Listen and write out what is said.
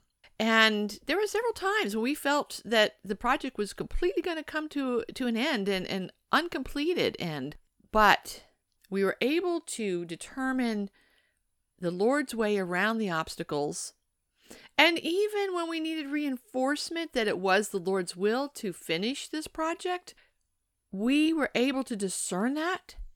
And there were several times when we felt that the project was completely going to come to, to an end and an uncompleted end. But we were able to determine the Lord's way around the obstacles. And even when we needed reinforcement that it was the Lord's will to finish this project, we were able to discern that